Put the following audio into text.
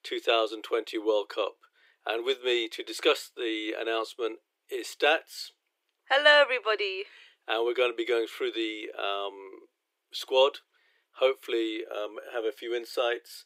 2020 World Cup. And with me to discuss the announcement is Stats. Hello, everybody. And we're going to be going through the um, squad, hopefully, um, have a few insights.